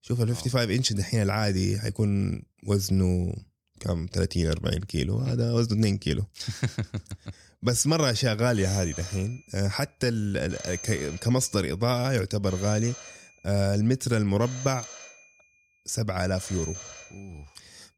شوف ال 55 انش الحين العادي حيكون وزنه كم 30 40 كيلو هذا وزنه 2 كيلو بس مره اشياء غاليه هذه دحين حتى كمصدر اضاءه يعتبر غالي المتر المربع 7000 يورو أوه.